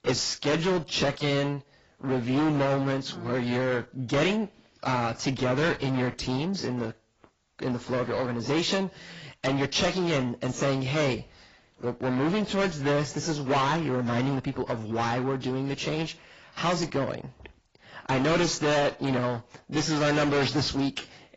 is scheduled check-in review moments where you're getting uh, together in your teams in the in the flow of your organization and you're checking in and saying hey we're, we're moving towards this this is why you're reminding the people of why we're doing the change how's it going i noticed that you know this is our numbers this week